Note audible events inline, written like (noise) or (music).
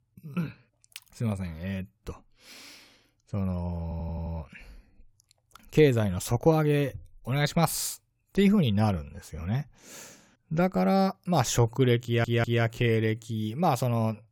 、(laughs) すいません、えー、っと、その、経済の底上げ、お願いします。っていうふうになるんですよね。だから、まあ、職歴や経歴、まあ、その、